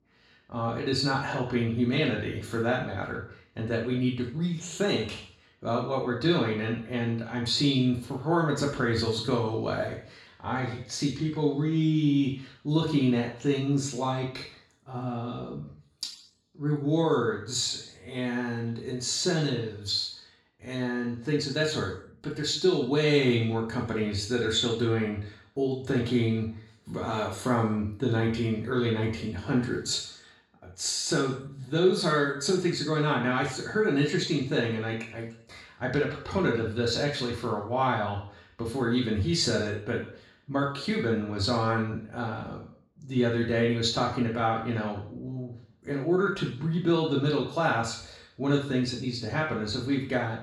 Uh, it is not helping humanity, for that matter. And that we need to rethink uh, what we're doing. and And I'm seeing performance appraisals go away. I see people re looking at things like. Uh, rewards and incentives and things of that sort, but there's still way more companies that are still doing old thinking uh, from the 19 early 1900s. So those are some things are going on now. I heard an interesting thing, and i, I I've been a proponent of this actually for a while before even he said it. But Mark Cuban was on. Uh, the other day, and he was talking about, you know, in order to rebuild the middle class, one of the things that needs to happen is if we've got